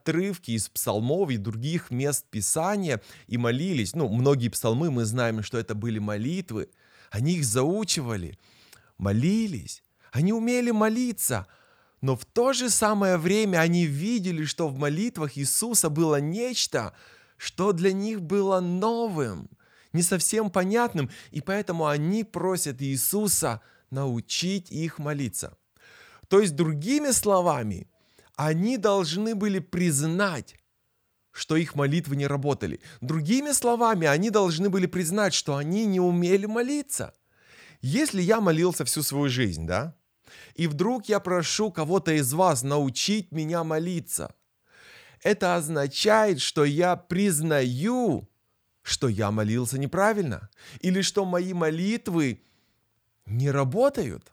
из псалмов и других мест Писания и молились. Ну, многие псалмы, мы знаем, что это были молитвы. Они их заучивали, молились, они умели молиться, но в то же самое время они видели, что в молитвах Иисуса было нечто, что для них было новым, не совсем понятным, и поэтому они просят Иисуса научить их молиться. То есть, другими словами, они должны были признать, что их молитвы не работали. Другими словами, они должны были признать, что они не умели молиться. Если я молился всю свою жизнь, да, и вдруг я прошу кого-то из вас научить меня молиться, это означает, что я признаю, что я молился неправильно, или что мои молитвы не работают.